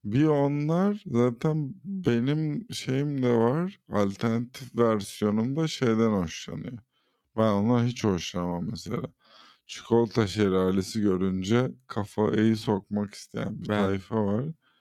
Bir onlar zaten benim şeyim de var. Alternatif versiyonum da şeyden hoşlanıyor. Ben ona hiç hoşlanmam mesela. Çikolata şelalesi görünce kafa iyi sokmak isteyen bir ben... tayfa var.